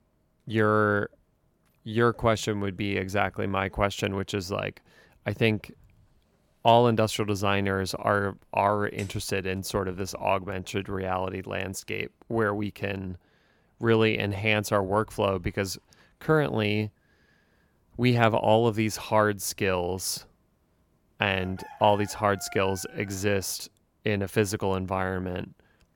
your, your question would be exactly my question, which is like, I think all industrial designers are, are interested in sort of this augmented reality landscape where we can really enhance our workflow. Because currently, we have all of these hard skills, and all these hard skills exist in a physical environment.